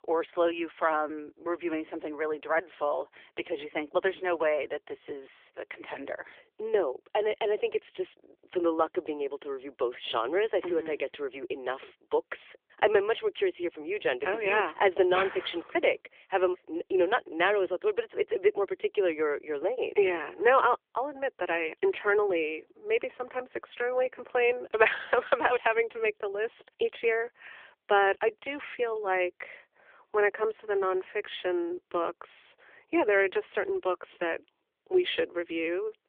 or slow you from reviewing something really dreadful because you think, well, there's no way that this is a contender. No, and I, and I think it's just from the luck of being able to review both genres. I feel mm-hmm. like I get to review enough books. I'm, I'm much more curious to hear from you, Jen, because oh, yeah. you, as the nonfiction critic, have a you know not narrow as author, but it's, it's a bit more particular your your lane. Yeah. No. I'll, I'll admit that I internally, maybe sometimes externally complain about about having to make the list each year. But I do feel like when it comes to the nonfiction books, yeah, there are just certain books that we should review,